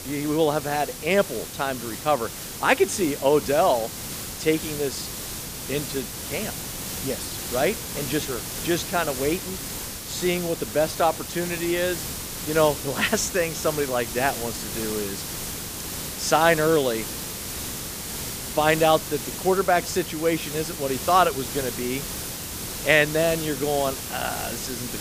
he will have had ample time to recover. I could see Odell taking this into camp. Yes. Right? And just just kind of waiting, seeing what the best opportunity is. You know, the last thing somebody like that wants to do is sign early, find out that the quarterback situation isn't what he thought it was going to be. And then you're going. Ah, this isn't the